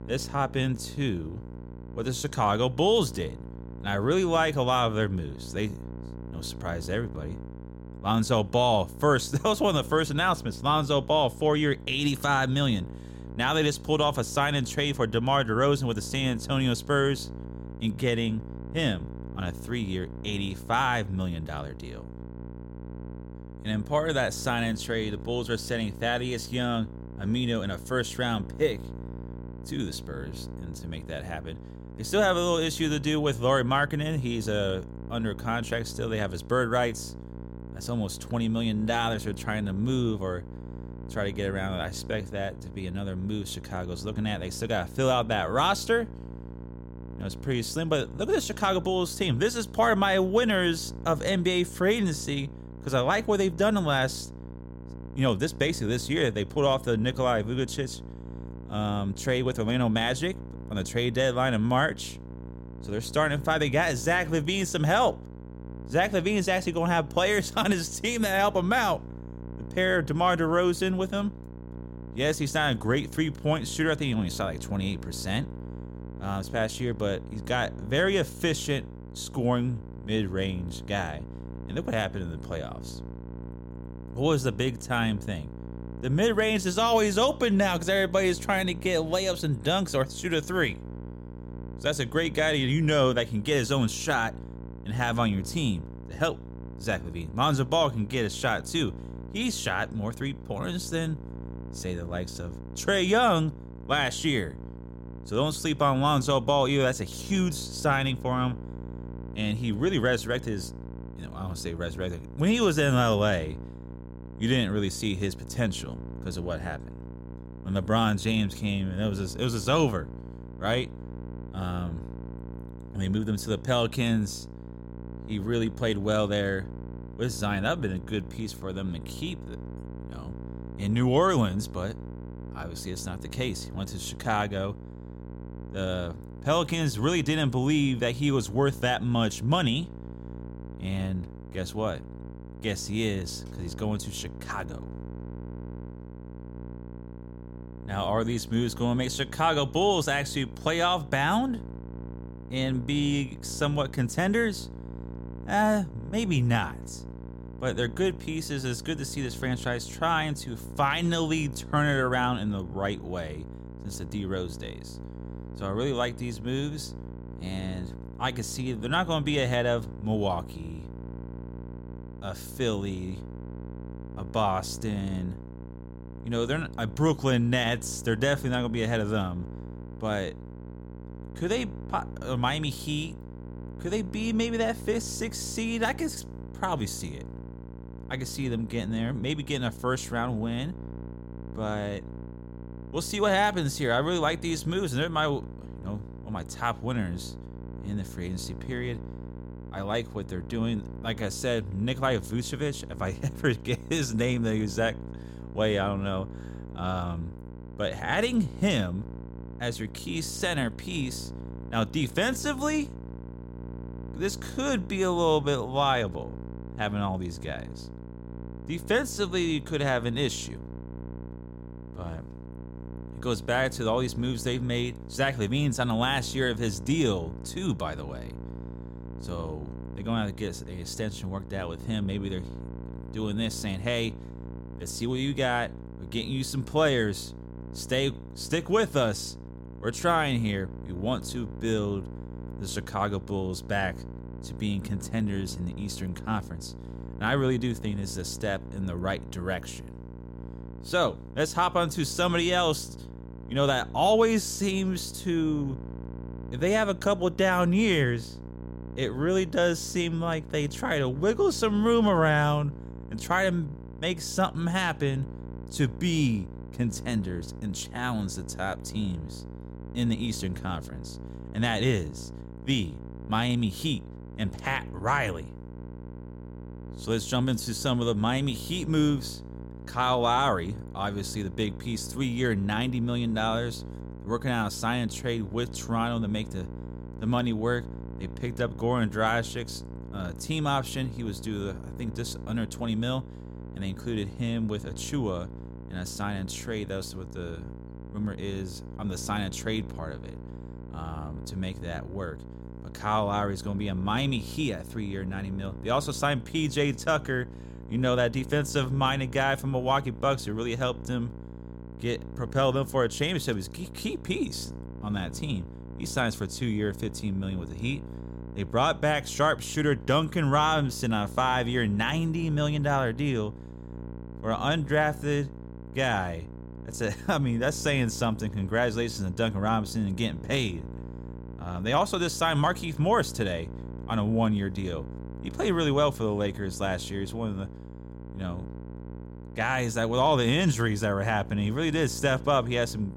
hop into what the Chicago Bulls did. And I really like a lot of their moves. They no surprise to everybody. Lonzo Ball, first. That was one of the first announcements. Lonzo Ball, four year eighty-five million. Now they just pulled off a sign and trade for DeMar DeRozan with the San Antonio Spurs and getting him on a three year eighty-five million dollar deal. And in part of that sign and trade, the Bulls are sending Thaddeus Young, Amino, in a first-round pick to the Spurs. And to make that happen, they still have a little issue to do with Laurie Markkinen. He's a uh, under contract still. They have his bird rights. That's almost twenty million dollars. They're trying to move or try to get around. I expect that to be another move Chicago's looking at. They still got to fill out that roster. You know, it's pretty slim. But look at the Chicago Bulls team. This is part of my winners of NBA free agency. Because I like what they've done in the last, you know, this basically this year they put off the Nikola um trade with Orlando Magic on the trade deadline in March. So they're starting five. They got Zach Levine some help. Zach Levine is actually going to have players on his team that help him out. The pair of Demar Derozan with him. Yes, he's not a great three point shooter. I think he only saw like twenty eight percent this past year. But he's got very efficient scoring mid range guy. And look what happened in the playoffs. What was the big time thing? The mid range is always open now because everybody is trying to get layups and dunks or shoot a three. So that's a great guy that you know that can get his own shot and have on your team to help Zach Levine. Lonzo Ball can get a shot too. He's shot more three points than, say, the likes of Trey Young last year. So don't sleep on Lonzo Ball either. That's a huge signing for him. And he really resurrected his. You know, I don't say resurrected. When he was in L.A., you didn't really see his potential because of what happened when LeBron James came, and it was just, it was just over, right? When um, they moved him to the Pelicans. He really played well there with Zion. I've been a good piece for them to keep, you know, in New Orleans. But obviously, it's not the case. He went to Chicago. The Pelicans really didn't believe that he was worth that much money. And guess what? Guess he is, because he's going to Chicago. Now are these moves going to make Chicago Bulls actually playoff bound and be somewhat contenders? Uh maybe not. But they're good pieces. It's good to see this franchise trying to finally turn it around in the right way since the D Rose days. So I really like these moves and I can see they're not going to be ahead of Milwaukee, a Philly, a Boston. You know they're not, a Brooklyn Nets. They're definitely not going to be ahead of them, but could they? A Miami Heat? Could they be maybe that fifth, sixth seed? I can probably see it. I can see them getting there, maybe getting a first round win, but we'll see what happens here. I really like these moves, and they're my, you know, one of my top winners in the free agency period i like what they're doing like i said nikolai Vucevic. if i ever get his name the exact way i don't know um, but adding him as your key center piece now defensively this could be a little bit liable having all these guys defensively you could have an issue but it goes back to all these moves they've made. Exactly, means on the last year of his deal too. By the way, so they're going to, have to get an extension worked out with him. Maybe they're doing this, saying, "Hey, let's see what you got. We're getting you some players. Stay, stick with us. We're trying here. We want to build the Chicago Bulls back to being contenders in the Eastern Conference." And I really do think this is a step in the right direction. So let's hop on to somebody else, you know, that always seems to, if they have a couple down years, it really does seem like they try to wiggle some room around and try to make something happen to be contenders and challenge the top teams in the Eastern Conference. And that is the Miami Heat and Pat Riley. So let's jump into some of the Miami Heat moves. Kyle Lowry, obviously the big piece, three year, ninety million dollars. Working on a sign and trade with Toronto to make the, the money work. They picked up Goran Dragic's uh, team option. He was due, to, I think, just under twenty mil, and they included him with a Chua and a sign and trade. That's what the rumor is on the sign and trade part of it um, to make that work. But Kyle Lowry is going to be a Miami Heat, at three year, ninety mil. They also signed P.J. Tucker. You know that defensive minded guy from Milwaukee Bucks who really helped him get propel them for a championship. He's key piece on that team. He signs for two year fifteen million with the Heat. They brought back sharpshooter Duncan Robinson on a five year ninety million dollar deal for an undrafted guy. That's a I mean that's saying something. Congratulations to Duncan Robinson and getting paid. Uh, they also just signed Markeith Morris today on a one year deal. He played really well for the Lakers last year. He's one of the you Know guys that with all the injuries that were happening, he really did step up. He had some,